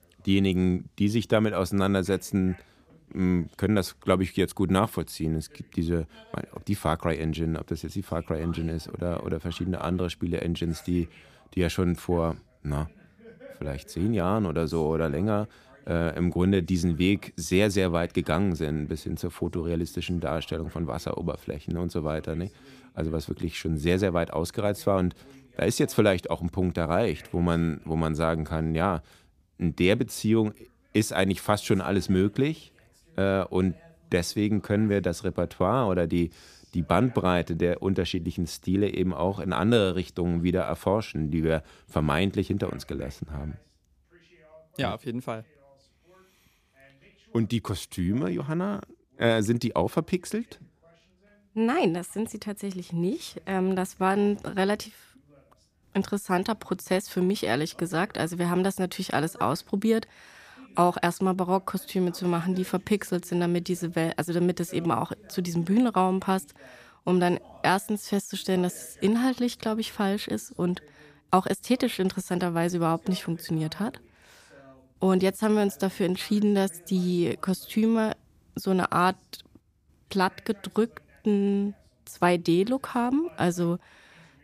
diejenigen, die sich damit auseinandersetzen, ähm, können das, glaube ich, jetzt gut nachvollziehen. Es gibt diese, meine, ob die Far Cry Engine, ob das jetzt die Far Cry Engine ist oder oder verschiedene andere Spiele-Engines, die die ja schon vor na vielleicht zehn Jahren oder so oder länger äh, im Grunde diesen Weg sehr, sehr weit gegangen sind, bis hin zur fotorealistischen Darstellung von Wasseroberflächen und so weiter. Ne? Also was wirklich schon sehr, sehr weit ausgereizt war. Und da ist jetzt vielleicht auch ein Punkt erreicht, wo man, wo man sagen kann, ja, in der Beziehung ist eigentlich fast schon alles möglich. Äh, und deswegen können wir das Repertoire oder die, die Bandbreite der unterschiedlichen Stile eben auch in andere Richtungen wieder erforschen, die wir vermeintlich hinter uns gelassen haben. Ja, ja. auf jeden Fall. Und die Kostüme, Johanna, äh, sind die auch verpixelt? Nein, das sind sie tatsächlich nicht. Ähm, das war ein relativ interessanter Prozess für mich, ehrlich gesagt. Also wir haben das natürlich alles ausprobiert, auch erstmal Barockkostüme zu machen, die verpixelt sind, damit es also eben auch zu diesem Bühnenraum passt, um dann erstens festzustellen, dass es inhaltlich, glaube ich, falsch ist und auch ästhetisch interessanterweise überhaupt nicht funktioniert hat. Und jetzt haben wir uns dafür entschieden, dass die Kostüme so eine Art plattgedrückten 2D-Look haben. Also,